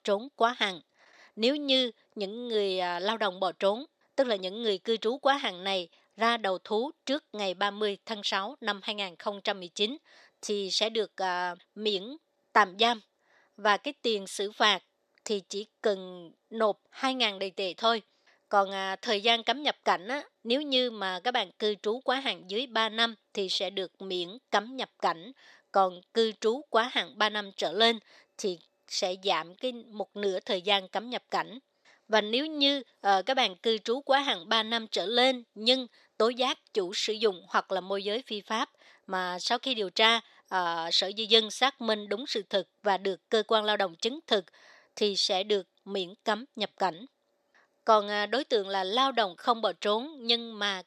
trốn quá hạn. Nếu như những người lao động bỏ trốn, tức là những người cư trú quá hạn này ra đầu thú trước ngày 30 tháng 6 năm 2019 thì sẽ được miễn tạm giam và cái tiền xử phạt thì chỉ cần nộp 2.000 đầy tệ thôi. Còn thời gian cấm nhập cảnh á, nếu như mà các bạn cư trú quá hạn dưới 3 năm thì sẽ được miễn cấm nhập cảnh, còn cư trú quá hạn 3 năm trở lên thì sẽ giảm cái một nửa thời gian cấm nhập cảnh. Và nếu như uh, các bạn cư trú quá hạn 3 năm trở lên nhưng tối giác chủ sử dụng hoặc là môi giới phi pháp mà sau khi điều tra uh, sở dư dân xác minh đúng sự thực và được cơ quan lao động chứng thực thì sẽ được miễn cấm nhập cảnh. Còn đối tượng là lao động không bỏ trốn nhưng mà